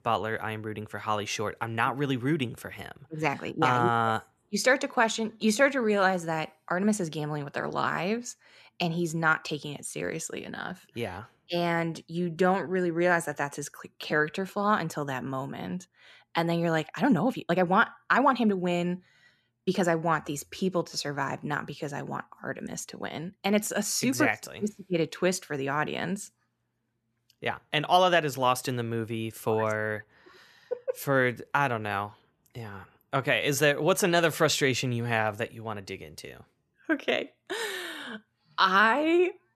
butler i am rooting for holly short i'm not really rooting for him exactly yeah. uh, you start to question you start to realize that artemis is gambling with their lives and he's not taking it seriously enough yeah and you don't really realize that that's his character flaw until that moment and then you're like i don't know if you like i want i want him to win because I want these people to survive, not because I want Artemis to win. And it's a super exactly. sophisticated twist for the audience. Yeah. And all of that is lost in the movie for for I don't know. Yeah. Okay. Is there what's another frustration you have that you want to dig into? Okay. I